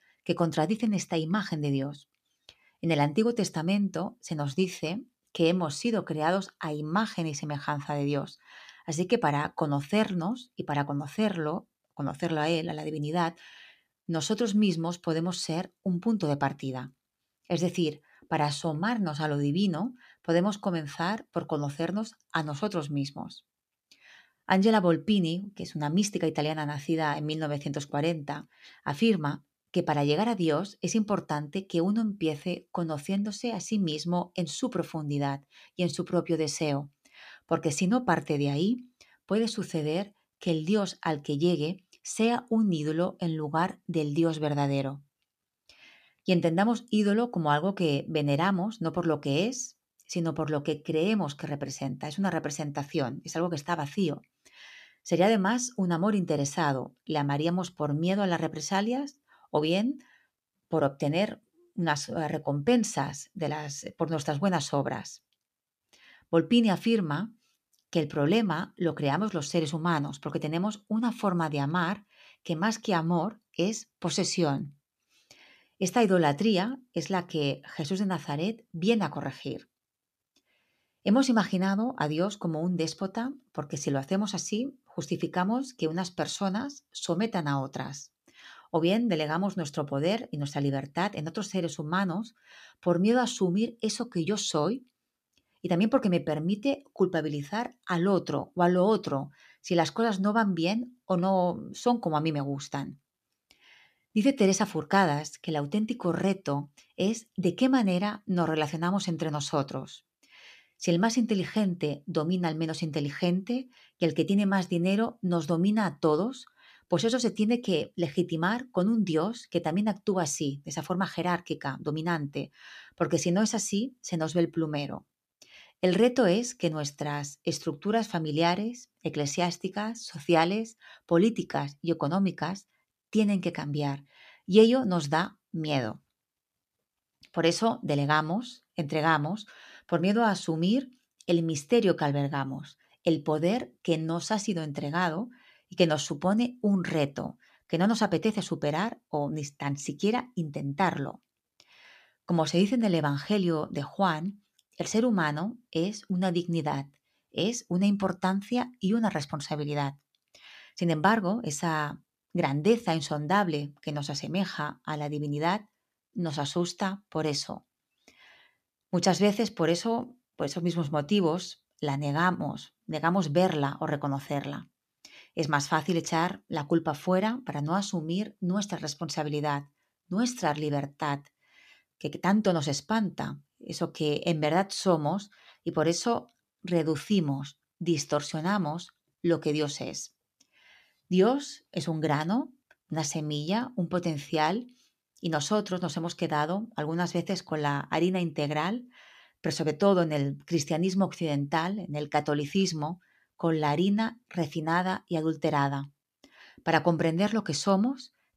que contradicen esta imagen de Dios. En el Antiguo Testamento se nos dice que hemos sido creados a imagen y semejanza de Dios. Así que para conocernos y para conocerlo, conocerlo a Él, a la divinidad, nosotros mismos podemos ser un punto de partida. Es decir, para asomarnos a lo divino, podemos comenzar por conocernos a nosotros mismos. Angela Volpini, que es una mística italiana nacida en 1940, afirma que para llegar a Dios es importante que uno empiece conociéndose a sí mismo en su profundidad y en su propio deseo, porque si no parte de ahí, puede suceder que el Dios al que llegue sea un ídolo en lugar del Dios verdadero. Y entendamos ídolo como algo que veneramos, no por lo que es, sino por lo que creemos que representa, es una representación, es algo que está vacío. Sería además un amor interesado, le amaríamos por miedo a las represalias, o bien por obtener unas recompensas de las, por nuestras buenas obras. Volpini afirma que el problema lo creamos los seres humanos, porque tenemos una forma de amar que más que amor es posesión. Esta idolatría es la que Jesús de Nazaret viene a corregir. Hemos imaginado a Dios como un déspota, porque si lo hacemos así, justificamos que unas personas sometan a otras. O bien delegamos nuestro poder y nuestra libertad en otros seres humanos por miedo a asumir eso que yo soy y también porque me permite culpabilizar al otro o a lo otro si las cosas no van bien o no son como a mí me gustan. Dice Teresa Furcadas que el auténtico reto es de qué manera nos relacionamos entre nosotros. Si el más inteligente domina al menos inteligente y el que tiene más dinero nos domina a todos, pues eso se tiene que legitimar con un Dios que también actúa así, de esa forma jerárquica, dominante, porque si no es así, se nos ve el plumero. El reto es que nuestras estructuras familiares, eclesiásticas, sociales, políticas y económicas tienen que cambiar, y ello nos da miedo. Por eso delegamos, entregamos, por miedo a asumir el misterio que albergamos, el poder que nos ha sido entregado y que nos supone un reto, que no nos apetece superar o ni tan siquiera intentarlo. Como se dice en el Evangelio de Juan, el ser humano es una dignidad, es una importancia y una responsabilidad. Sin embargo, esa grandeza insondable que nos asemeja a la divinidad nos asusta por eso. Muchas veces por eso, por esos mismos motivos, la negamos, negamos verla o reconocerla. Es más fácil echar la culpa fuera para no asumir nuestra responsabilidad, nuestra libertad, que tanto nos espanta, eso que en verdad somos y por eso reducimos, distorsionamos lo que Dios es. Dios es un grano, una semilla, un potencial y nosotros nos hemos quedado algunas veces con la harina integral, pero sobre todo en el cristianismo occidental, en el catolicismo con la harina refinada y adulterada. Para comprender lo que somos